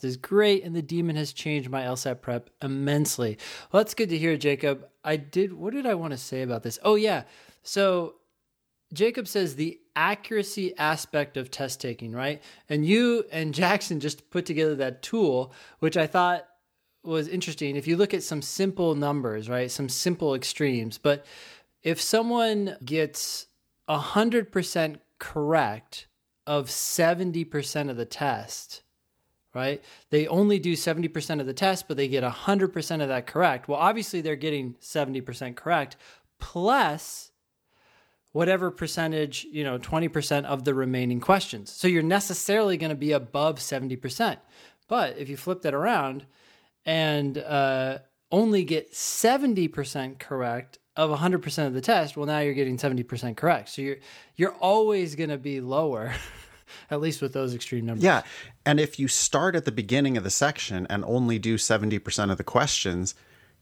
is great, and the demon has changed my LSAT prep immensely. Well, that's good to hear, Jacob. I did. What did I want to say about this? Oh, yeah. So, Jacob says the accuracy aspect of test taking, right? And you and Jackson just put together that tool, which I thought was interesting. If you look at some simple numbers, right, some simple extremes, but if someone gets 100% correct of 70% of the test, right? They only do 70% of the test, but they get 100% of that correct. Well, obviously, they're getting 70% correct plus whatever percentage, you know, 20% of the remaining questions. So you're necessarily going to be above 70%. But if you flip that around and uh, only get 70% correct, of 100% of the test, well, now you're getting 70% correct. So you're, you're always gonna be lower, at least with those extreme numbers. Yeah. And if you start at the beginning of the section and only do 70% of the questions,